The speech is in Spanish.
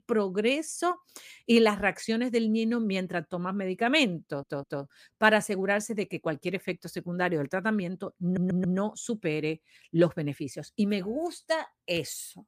progreso y las reacciones del niño mientras toma medicamentos para asegurarse de que cualquier efecto secundario del tratamiento no supere los beneficios. Y me gusta eso.